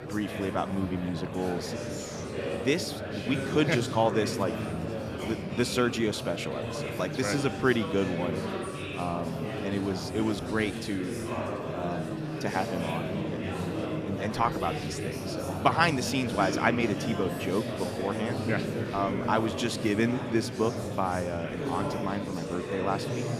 briefly about movie musicals. This we could just call this like the the Sergio special episode. Like That's this right. is a pretty good one. Um and it was it was great to um to have him on and and and, and talk about these things so behind the scenes wise i made a tebow joke beforehand yeah um i was just given this book by uh, an aunt of mine for my birthday last week